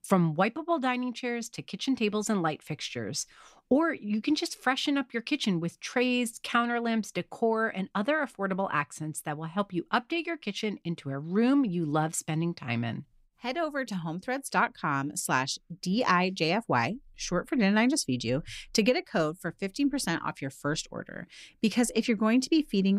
from wipeable dining chairs to kitchen tables and light fixtures. Or you can just freshen up your kitchen with trays, counter lamps, decor, and other affordable accents that will help you update your kitchen into a room you love spending time in. Head over to homethreads.com slash D-I-J-F-Y, short for Didn't I Just Feed You, to get a code for 15% off your first order. Because if you're going to be feeding